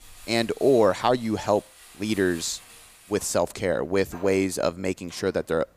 and or how you help leaders with self care, with ways of making sure that they're